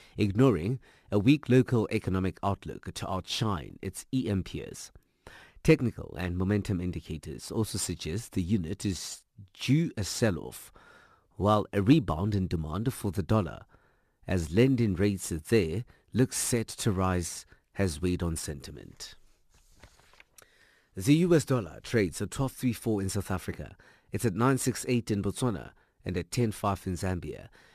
ignoring a weak local economic outlook to outshine its EM peers technical and momentum indicators also suggest the unit is due a sell off while a rebound in demand for the dollar as lending rates are there looks set to rise has weighed on sentiment the us dollar trades at 1234 in south africa it's at 968 in botswana and at 105 in zambia